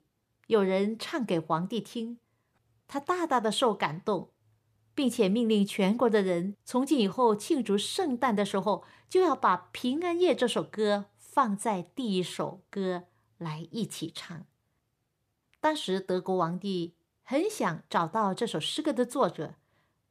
，有人唱给皇帝听，他大大的受感动，并且命令全国的人从今以后庆祝圣诞的时候，就要把《平安夜》这首歌放在第一首歌来一起唱。当时，德国皇帝很想找到这首诗歌的作者。